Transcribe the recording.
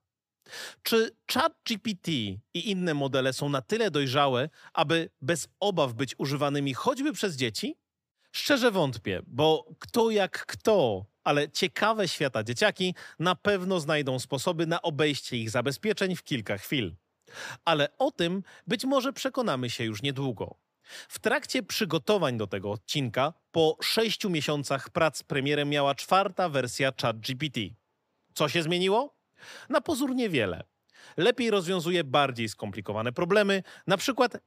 Czy ChatGPT i inne modele są na tyle dojrzałe, aby bez obaw być używanymi choćby przez dzieci? Szczerze wątpię, bo kto jak kto, ale ciekawe świata dzieciaki na pewno znajdą sposoby na obejście ich zabezpieczeń w kilka chwil. Ale o tym być może przekonamy się już niedługo. W trakcie przygotowań do tego odcinka, po sześciu miesiącach prac z premierem miała czwarta wersja ChatGPT. Co się zmieniło? Na pozór niewiele. Lepiej rozwiązuje bardziej skomplikowane problemy, na przykład